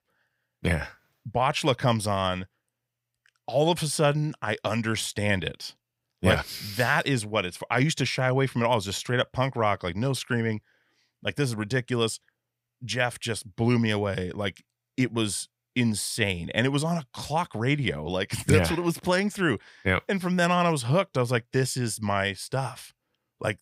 yeah botchla comes on all of a sudden i understand it like, yeah that is what it's for i used to shy away from it all just straight up punk rock like no screaming like this is ridiculous jeff just blew me away like it was insane. And it was on a clock radio, like that's yeah. what it was playing through. yeah. And from then on I was hooked. I was like this is my stuff. Like